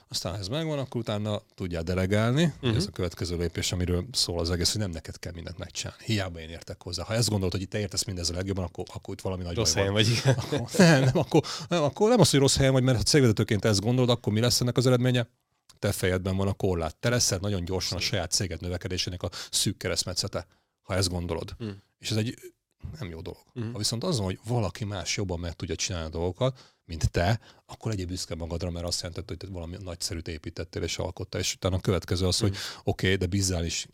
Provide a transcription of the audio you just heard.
Aztán ha ez megvan, akkor utána tudjál delegálni, uh-huh. ez a következő lépés, amiről szól az egész, hogy nem neked kell mindent megcsinálni. Hiába én értek hozzá. Ha ezt gondolod, hogy te értesz mindez a legjobban, akkor, akkor, itt valami nagy rossz baj vagy. akkor, nem, nem, akkor, nem, az, hogy rossz helyen vagy, mert ha cégvezetőként ez gondolod, akkor mi lesz ennek az eredménye? Te fejedben van a korlát, te leszel nagyon gyorsan a saját céget növekedésének a szűk keresztmetszete. Ha ezt gondolod. Mm. És ez egy nem jó dolog. Mm. Ha viszont azon, hogy valaki más jobban meg tudja csinálni a dolgokat, mint te, akkor egyéb büszke magadra, mert azt jelentett, hogy te valami nagyszerűt építettél és alkottál, és utána a következő az, hogy mm. oké, okay, de bízzál is